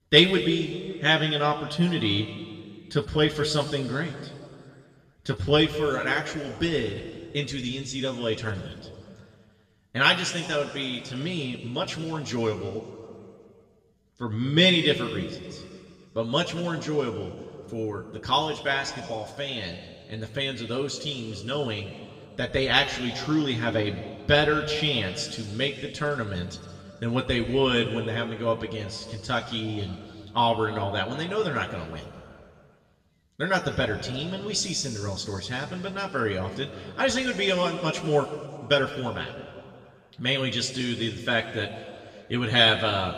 they would be Having an opportunity to play for something great, to play for an actual bid into the NCAA tournament. And I just think that would be, to me, much more enjoyable for many different reasons, but much more enjoyable for the college basketball fan and the fans of those teams knowing that they actually truly have a better chance to make the tournament. Than what they would when they're having to go up against Kentucky and Auburn and all that. When they know they're not going to win. They're not the better team. And we see Cinderella stories happen. But not very often. I just think it would be a much more better format. Mainly just due to the fact that it would have uh,